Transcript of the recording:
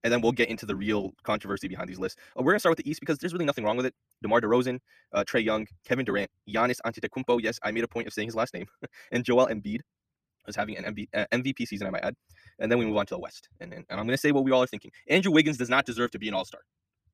and then we'll get into the real controversy behind these lists. Uh, we're gonna start with the East because there's really nothing wrong with it. Demar Derozan, uh, Trey Young, Kevin Durant. Giannis Antetokounmpo. Yes, I made a point of saying his last name, and Joel Embiid is having an MB, uh, MVP season. I might add, and then we move on to the West, and and and I'm gonna say what we all are thinking. Andrew Wiggins does not deserve to be an All Star.